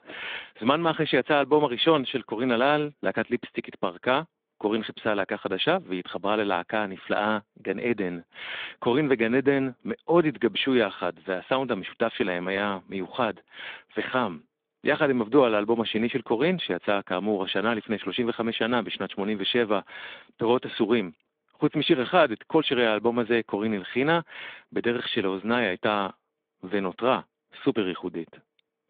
זמן מאחרי שיצא האלבום הראשון של קורינה לאל, להקת ליפסטיק התפרקה. קורין חיפשה להקה חדשה והיא התחברה ללהקה הנפלאה גן עדן. קורין וגן עדן מאוד התגבשו יחד והסאונד המשותף שלהם היה מיוחד וחם. יחד הם עבדו על האלבום השני של קורין שיצא כאמור השנה לפני 35 שנה בשנת 87, פירות אסורים. חוץ משיר אחד את כל שירי האלבום הזה קורין הלחינה בדרך שלאוזניי הייתה ונותרה סופר ייחודית.